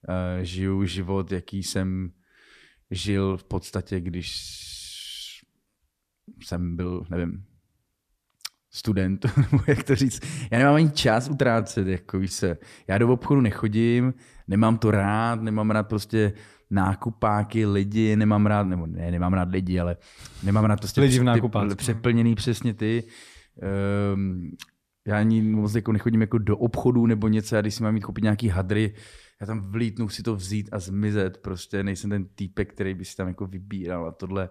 žiju život, jaký jsem žil v podstatě, když jsem byl, nevím, student, nebo jak to říct, já nemám ani čas utrácet, jako se, já do obchodu nechodím, nemám to rád, nemám rád prostě nákupáky, lidi, nemám rád, nebo ne, nemám rád lidi, ale nemám rád prostě lidi v ty přeplněný přesně ty, um, já ani moc jako nechodím jako do obchodu nebo něco, a když si mám mít chopit nějaký hadry, já tam vlítnu si to vzít a zmizet, prostě nejsem ten týpek, který by si tam jako vybíral a tohle